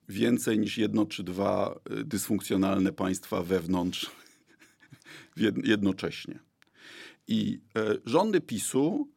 więcej niż jedno czy dwa dysfunkcjonalne państwa wewnątrz jednocześnie. I rządy PiSu